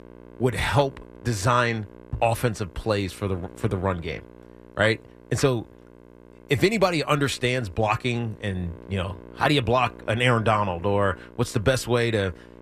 would help design offensive plays for the for the run game, right? And so. If anybody understands blocking and, you know, how do you block an Aaron Donald or what's the best way to,